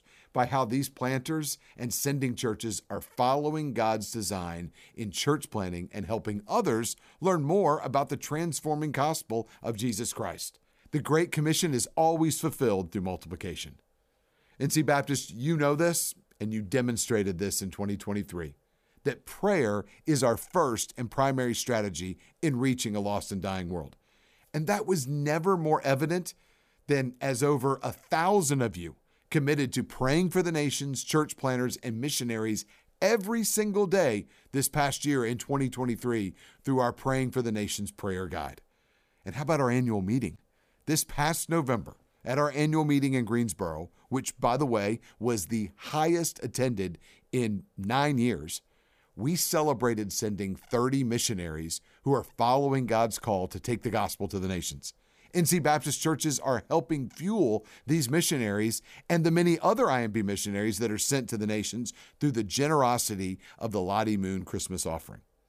by how these planters and sending churches are following God's design in church planning and helping others learn more about the transforming gospel of Jesus Christ. The Great Commission is always fulfilled through multiplication. NC Baptist, you know this and you demonstrated this in 2023 that prayer is our first and primary strategy in reaching a lost and dying world. And that was never more evident than as over a thousand of you committed to praying for the nation's church planners and missionaries every single day this past year in 2023 through our Praying for the Nation's Prayer Guide. And how about our annual meeting? This past November, at our annual meeting in Greensboro, which, by the way, was the highest attended in nine years, we celebrated sending 30 missionaries who are following God's call to take the gospel to the nations. NC Baptist churches are helping fuel these missionaries and the many other IMB missionaries that are sent to the nations through the generosity of the Lottie Moon Christmas offering.